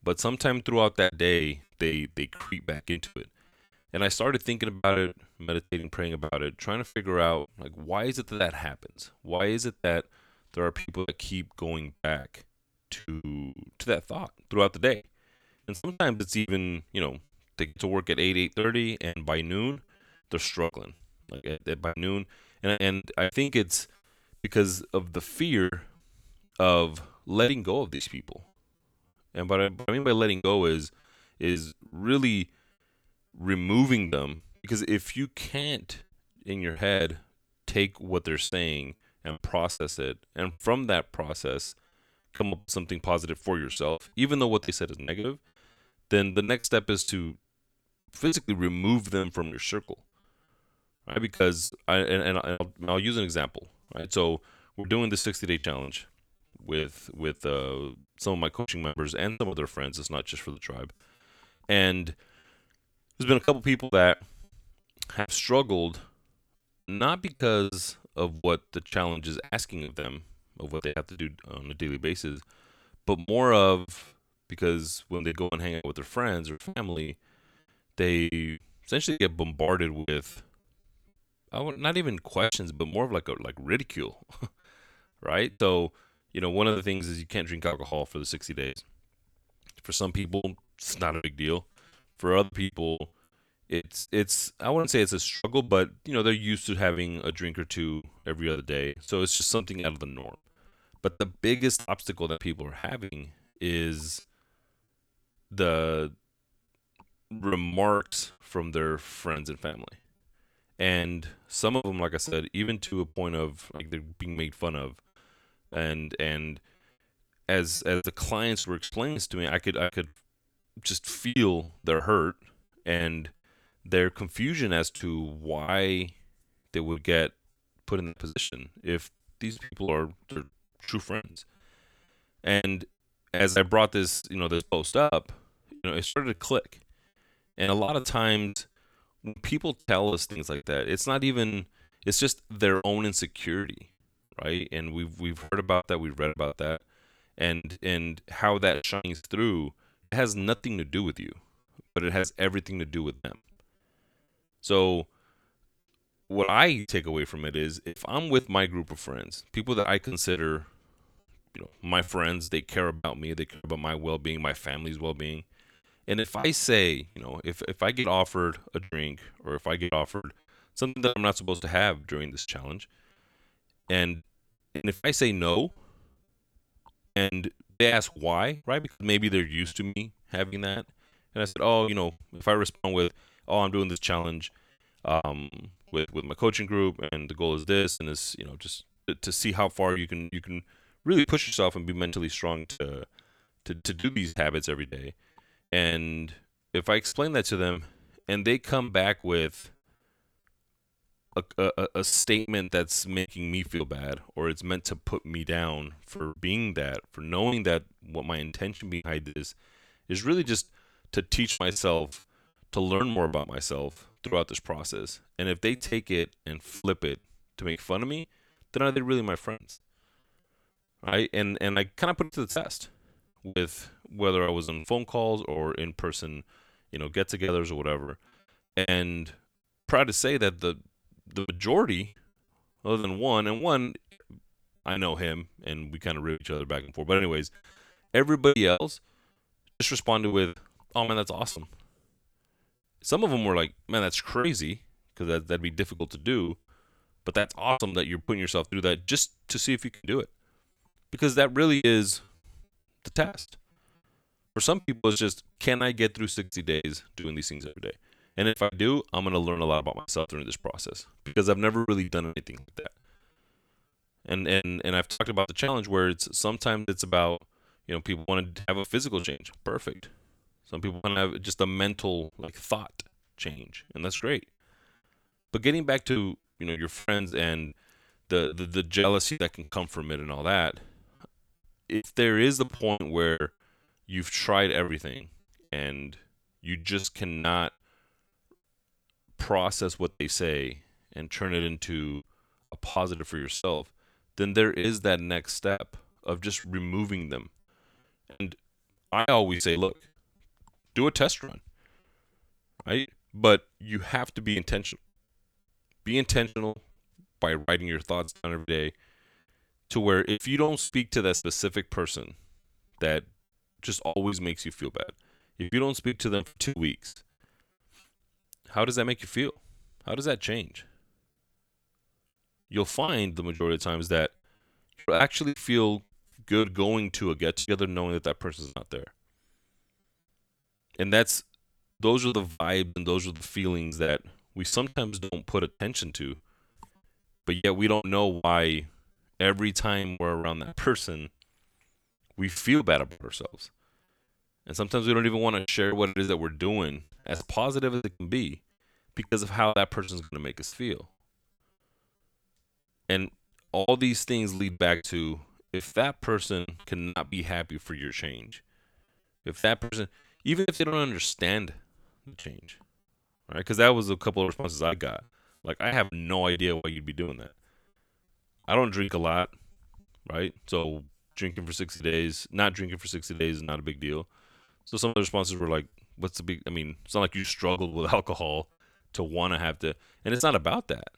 but sometime throughout that day they, they creep back into it. And I started thinking about it, meditating, praying about it, trying to figure out like why is it that that happens? Why is it that there are people that keep going back to to that thought throughout the day? And sometimes it's even you know they get to work at eight, eight thirty, and by noon they're struggling. Like at, at by noon, and and I think it's because of the fear of letting go of these people. And but what, what I mean by letting go is is really removing them because if you can't in your head take what they're saying and process it and from that process come up with something positive for yourself, even though what they said is negative, then the next step is to physically remove them from your circle. Right? Because I and and I'll I'll use an example. Right. So we're doing the sixty day challenge with with uh some of my coaching members and some of their friends. It's not just for the tribe. And there's been a couple of people that have struggled, not because of what the challenge is asking of them, of what they have to do on a daily basis, but more of because when they go and hang out with their friends or family, they essentially get bombarded with, not even questions, but more of like a like ridicule, right? So, you know, one of the things is you can't drink alcohol for the 60 days. For some people, it's not a big deal for other people it's it's i wouldn't say it's a struggle but you know they're used to having a drink or two every other day so it's just something out of the norm but the biggest obstacle that people are having is the remarks from their friends and family and some of them like i said even to a point of like they're being made fun of and and as as the clients were explaining this to me i could i could just feel their hurt and their confusion as to why they would get put in that position if these people are their true friends and as i brought this you know this post up you know it started to click and a lot of times when people tell us things like that it's not even it's just their own insecurity right and we've we've heard about that we've read about that and and how that shines through it has nothing to do with you but it has everything to do with them so what i take away from it is if i'm with my group of friends people that i consider you know my friends they care about me they care about my well-being my family's well-being and if i say you know if if i get offered a drink or if i get offered something that i'm not supposed to have during this challenge and and if i say no and they ask why right because maybe they're used to me having that and i said oh you know if i respond with oh i'm doing this challenge um, with with my coaching group and the goal is this and it's you know just to, to see how far you can you can really push yourself and be mentally strong to, to to do these habits every day and if i explain that to them and they come back with a, a, a statement that's making me feel bad or it's meant to put me down for being that for knowing that what my intention behind this is, is really just to teach myself to learn more about myself throughout this process and if they take it and flip it to make fun of me then are they really my friends right and and i kind of put it to the test with whether i was on phone calls or in person you know get-togethers or whatever and proud to say that the the majority, other than one, and one, I know him, and we kind of rib each other back and forth. But, anyways, everybody else just responded with, Oh, man, that's awesome. Some of them were like, Man, that's crazy because that, that'd be difficult to do. But that's awesome that you're putting yourself through that just to see if you can do it. Because that really is the test. For some people, it's just, Can I get through 60 days doing these things every day? And if I do, I'm gonna learn a lot about myself during this process. Because I've never really done anything like that. And, and and I've talked about the challenge where it's sometimes it's about, you know, people want to have a physical change. Perfect. Some people want to have just a mental like thought change, and that's great. But getting back to, you know, your friends and the the, the jealousy that can come from it and all that, if there is a point where you've tried everything and you just cannot Process what they say and turn it into a positive for yourself, then there is that next step of just removing them. And I always say, look, do a test run, right? But you have to be intentional. Be intentional by writing your thoughts down every day to where if you don't speak to that specific person that just always makes you feel bad, if you don't speak to them for two weeks, how does that make you feel? How does that change? You'll find the majority of the times that you'll actually feel good going to a get together, knowing that that person's not there. And that's those are the vibes and those are the feelings that we sometimes don't put attention to, but yet we don't know why every time we're around that person we feel bad about ourselves, and sometimes we don't even want to share what it is that we're doing, as positive as it can be. Because of how that person's gonna make us feel. And all these things lead back to if that person cannot be happy for your change, if that person, even if they don't understand the change, right? Cause that was a couple of responses I got. Like, I have no idea why you'd be doing that. I don't drink a lot, right? So, drinking for 60 days, not drinking for 60 days is not a big deal. So, some of the responses were like, what's the big, I mean, it's not like you struggled with alcohol to want to have to and it's not about that